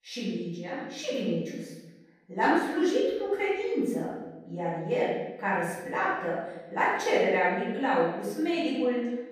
și Ligia și Vinicius. L-am slujit cu credință, iar el, ca răsplată, la cererea lui Glaucus, medicul,